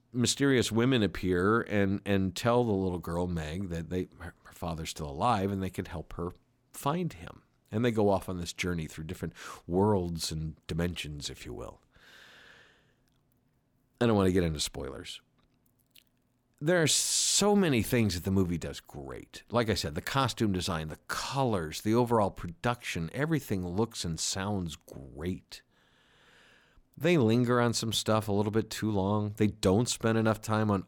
mysterious women appear and, and tell the little girl, Meg, that they, her father's still alive and they can help her find him. And they go off on this journey through different worlds and dimensions, if you will. I don't want to get into spoilers. There are so many things that the movie does great. Like I said, the costume design, the colors, the overall production—everything looks and sounds great. They linger on some stuff a little bit too long. They don't spend enough time on